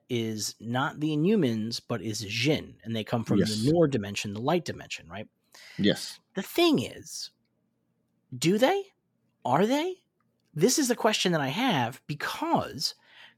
is not the Inhumans, but is Jin, and they come from yes. the Nor dimension, the Light dimension, right? Yes. The thing is, do they? Are they? This is the question that I have because.